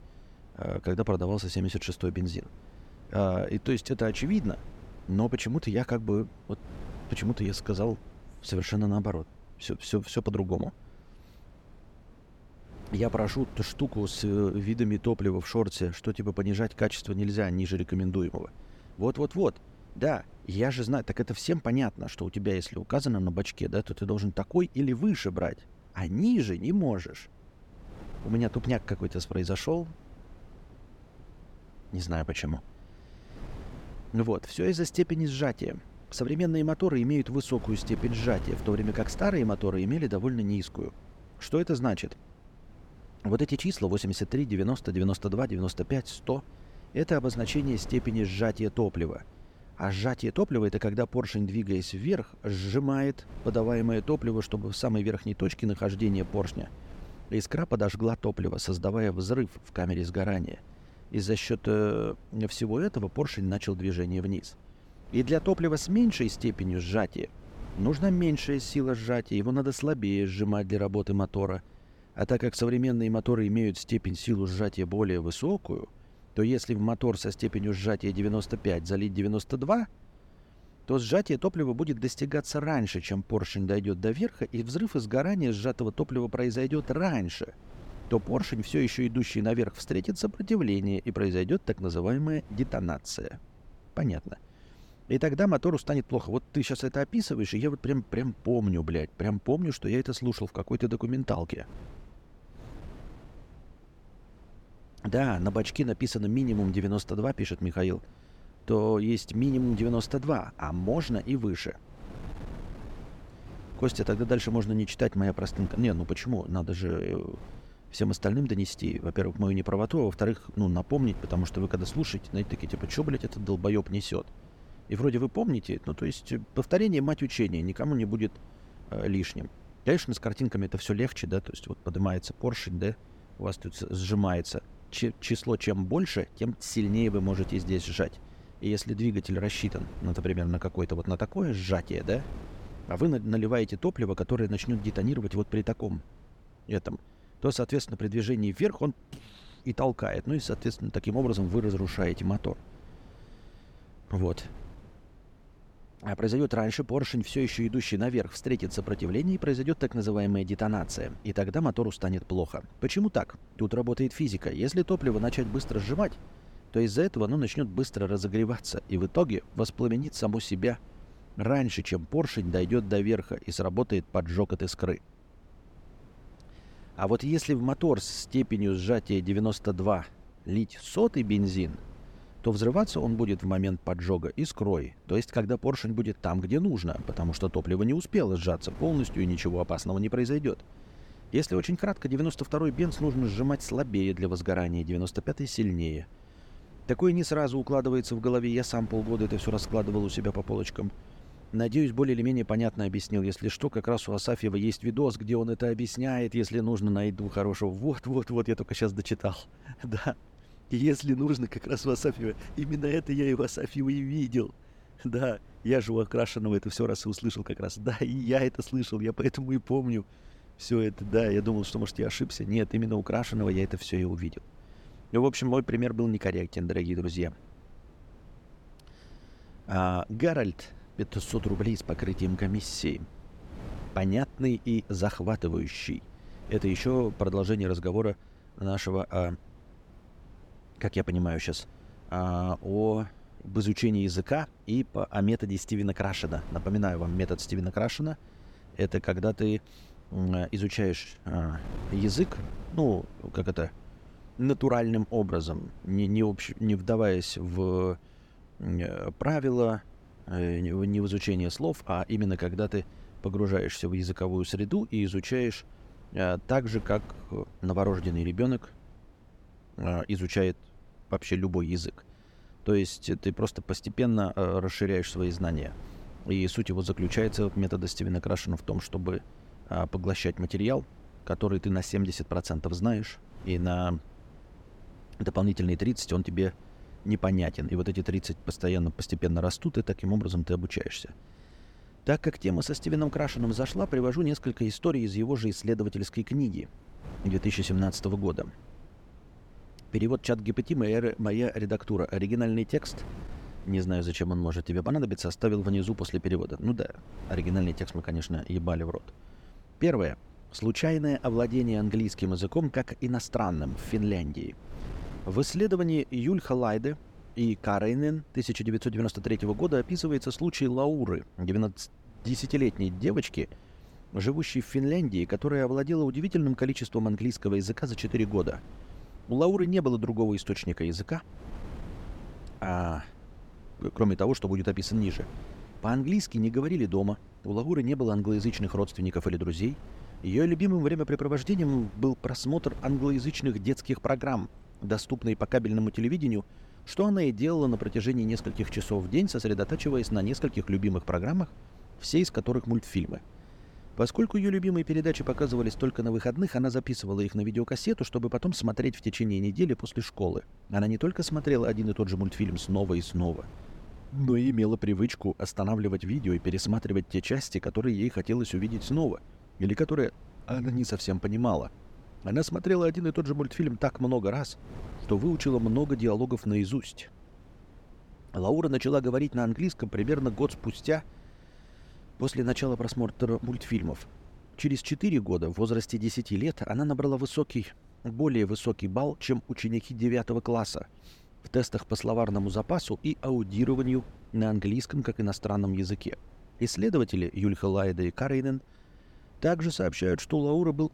когда продавался 76-й бензин. А, и, то есть это очевидно, но почему-то я как бы. Вот почему-то я сказал совершенно наоборот. Все, все, все по-другому. Я прошу эту штуку с видами топлива в шорте, что типа понижать качество нельзя ниже рекомендуемого. Вот-вот-вот. Да, я же знаю. Так это всем понятно, что у тебя, если указано на бачке, да, то ты должен такой или выше брать, а ниже не можешь. У меня тупняк какой-то произошел. Не знаю почему. Вот, все из-за степени сжатия. Современные моторы имеют высокую степень сжатия, в то время как старые моторы имели довольно низкую. Что это значит? Вот эти числа 83, 90, 92, 95, 100 ⁇ это обозначение степени сжатия топлива. А сжатие топлива ⁇ это когда поршень, двигаясь вверх, сжимает подаваемое топливо, чтобы в самой верхней точке нахождения поршня искра подожгла топливо, создавая взрыв в камере сгорания. И за счет всего этого поршень начал движение вниз. И для топлива с меньшей степенью сжатия. Нужна меньшая сила сжатия, его надо слабее сжимать для работы мотора. А так как современные моторы имеют степень силы сжатия более высокую, то если в мотор со степенью сжатия 95 залить 92, то сжатие топлива будет достигаться раньше, чем поршень дойдет до верха, и взрыв и сгорание сжатого топлива произойдет раньше, то поршень все еще идущий наверх встретит сопротивление и произойдет так называемая детонация. Понятно. И тогда мотору станет плохо. Вот ты сейчас это описываешь, и я вот прям, прям помню, блядь, прям помню, что я это слушал в какой-то документалке. Да, на бачке написано минимум 92, пишет Михаил. То есть минимум 92, а можно и выше. Костя, тогда дальше можно не читать моя простынка. Не, ну почему? Надо же всем остальным донести. Во-первых, мою неправоту. А Во-вторых, ну напомнить, потому что вы когда слушаете, знаете, такие типа, что, блядь, этот долбоеб несет? И вроде вы помните, ну, то есть повторение мать учения, никому не будет э, лишним. Дальше ну, с картинками это все легче, да, то есть вот поднимается поршень, да, у вас тут сжимается Чи- число, чем больше, тем сильнее вы можете здесь сжать. И если двигатель рассчитан, ну, например, на какое-то вот на такое сжатие, да, а вы наливаете топливо, которое начнет детонировать вот при таком этом, то, соответственно, при движении вверх он и толкает, ну, и, соответственно, таким образом вы разрушаете мотор. Вот. А произойдет раньше поршень, все еще идущий наверх встретит сопротивление, и произойдет так называемая детонация. И тогда мотору станет плохо. Почему так? Тут работает физика. Если топливо начать быстро сжимать, то из-за этого оно начнет быстро разогреваться, и в итоге воспламенит само себя раньше, чем поршень дойдет до верха и сработает поджог от искры. А вот если в мотор с степенью сжатия 92 лить сотый бензин, то взрываться он будет в момент поджога искрой, то есть когда поршень будет там, где нужно, потому что топливо не успело сжаться полностью и ничего опасного не произойдет. Если очень кратко, 92-й бенз нужно сжимать слабее для возгорания, 95-й сильнее. Такое не сразу укладывается в голове, я сам полгода это все раскладывал у себя по полочкам. Надеюсь, более или менее понятно объяснил. Если что, как раз у Асафьева есть видос, где он это объясняет, если нужно, найду хорошего. Вот, вот, вот, я только сейчас дочитал. да, если нужно, как раз в Асафьево. Именно это я и в и видел. Да, я же у окрашенного это все раз и услышал как раз. Да, и я это слышал, я поэтому и помню все это. Да, я думал, что, может, я ошибся. Нет, именно у окрашенного я это все и увидел. Ну В общем, мой пример был некорректен, дорогие друзья. А, Гарольд, 500 рублей с покрытием комиссии. Понятный и захватывающий. Это еще продолжение разговора нашего как я понимаю сейчас, о, об изучении языка и по, о методе Стивена Крашена. Напоминаю вам, метод Стивена Крашена — это когда ты изучаешь язык, ну, как это, натуральным образом, не, не, общ, не вдаваясь в правила, не в изучение слов, а именно когда ты погружаешься в языковую среду и изучаешь так же, как новорожденный ребенок, изучает вообще любой язык. То есть ты просто постепенно расширяешь свои знания. И суть его заключается в методе Стивена Крашена в том, чтобы поглощать материал, который ты на 70% знаешь, и на дополнительные 30% он тебе непонятен. И вот эти 30% постоянно, постепенно растут, и таким образом ты обучаешься. Так как тема со Стивеном Крашеном зашла, привожу несколько историй из его же исследовательской книги 2017 года. Перевод чат ГПТ, «Моя редактура». Оригинальный текст, не знаю, зачем он может тебе понадобиться, оставил внизу после перевода. Ну да, оригинальный текст мы, конечно, ебали в рот. Первое. Случайное овладение английским языком как иностранным в Финляндии. В исследовании Юльха Лайде и Карейнен 1993 года описывается случай Лауры, 19 летней девочки, живущей в Финляндии, которая овладела удивительным количеством английского языка за 4 года. У Лауры не было другого источника языка, а, кроме того, что будет описан ниже. По-английски не говорили дома, у Лауры не было англоязычных родственников или друзей. Ее любимым времяпрепровождением был просмотр англоязычных детских программ, доступные по кабельному телевидению, что она и делала на протяжении нескольких часов в день, сосредотачиваясь на нескольких любимых программах, все из которых мультфильмы. Поскольку ее любимые передачи показывались только на выходных, она записывала их на видеокассету, чтобы потом смотреть в течение недели после школы. Она не только смотрела один и тот же мультфильм снова и снова, но и имела привычку останавливать видео и пересматривать те части, которые ей хотелось увидеть снова, или которые она не совсем понимала. Она смотрела один и тот же мультфильм так много раз, что выучила много диалогов наизусть. Лаура начала говорить на английском примерно год спустя, после начала просмотра мультфильмов. Через четыре года, в возрасте 10 лет, она набрала высокий, более высокий балл, чем ученики 9 класса в тестах по словарному запасу и аудированию на английском как иностранном языке. Исследователи Юльха Лайда и Карейнен также сообщают, что у Лауры был